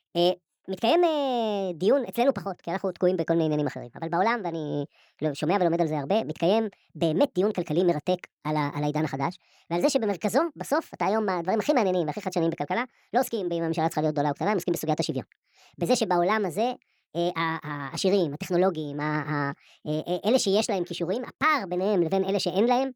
מתקיים uh, דיון אצלנו פחות כי אנחנו תקועים בכל מיני עניינים אחרים אבל בעולם ואני שומע ולומד על זה הרבה מתקיים באמת דיון כלכלי מרתק על, ה, על העידן החדש ועל זה שבמרכזו בסוף אתה היום הדברים הכי מעניינים והכי חדשניים בכלכלה לא עוסקים אם ב- הממשלה צריכה להיות גדולה או קטנה הם עוסקים בסוגיית השוויון. בזה שבעולם הזה העשירים אה, הטכנולוגיים אה, אה, אלה שיש להם כישורים הפער ביניהם לבין אלה שאין להם